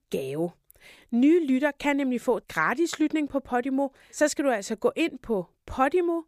gave. Nye lytter kan nemlig få gratis lytning på Podimo. Så skal du altså gå ind på